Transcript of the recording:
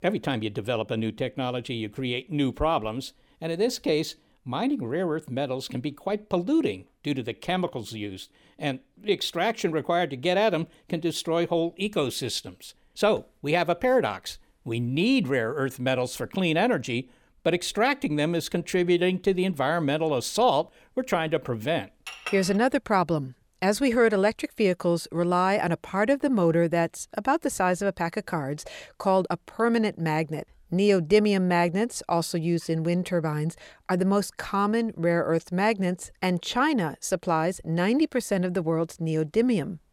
every time you develop a new technology, you create new problems. And in this case, mining rare earth metals can be quite polluting due to the chemicals used, and the extraction required to get at them can destroy whole ecosystems. So, we have a paradox we need rare earth metals for clean energy. But extracting them is contributing to the environmental assault we're trying to prevent. Here's another problem. As we heard, electric vehicles rely on a part of the motor that's about the size of a pack of cards, called a permanent magnet. Neodymium magnets, also used in wind turbines, are the most common rare earth magnets, and China supplies 90% of the world's neodymium.